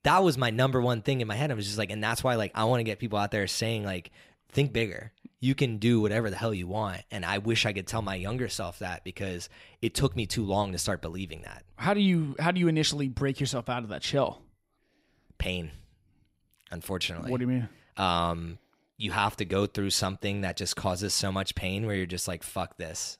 That was my number one thing in my head. I was just like, and that's why, like, I want to get people out there saying, like, think bigger. You can do whatever the hell you want. And I wish I could tell my younger self that because it took me too long to start believing that. How do you? How do you initially break yourself out of that chill? Pain, unfortunately. What do you mean? Um, you have to go through something that just causes so much pain where you're just like, fuck this.